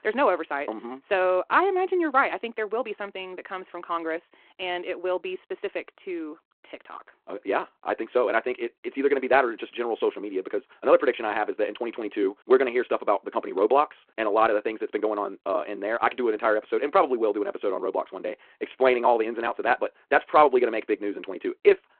there's no oversight mm-hmm. so I imagine you're right I think there will be something that comes from Congress and it will be specific to TikTok uh, yeah I think so and I think it it's either going to be that or just general social media because another prediction I have is that in 2022 we're going to hear stuff about the company Roblox and a lot of the things that's been going on uh, in there. I could do an entire episode and probably will do an episode on Roblox one day explaining all the ins and outs of that, but that's probably gonna make big news in 22, if